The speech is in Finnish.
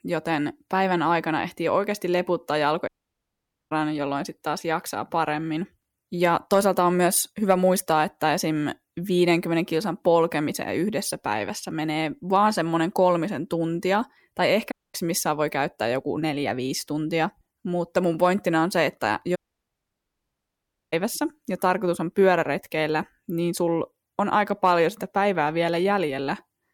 joten päivän aikana ehtii oikeasti leputtaa jalkoja kerran, jolloin sitten taas jaksaa paremmin. Ja toisaalta on myös hyvä muistaa, että esim. 50 kilsan polkemiseen yhdessä päivässä menee vaan semmoinen kolmisen tuntia, tai ehkä maksimissaan voi käyttää joku 4-5 tuntia. Mutta mun pointtina on se, että jos päivässä, ja tarkoitus on pyöräretkeillä, niin sul on aika paljon sitä päivää vielä jäljellä.